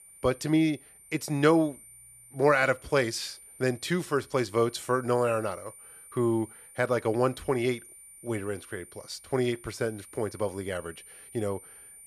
But to me, it's no more out of place than two first place votes for Nolan Arenado, who had like a 128 weighted Rams created plus, 28 percentage points above league average. You know,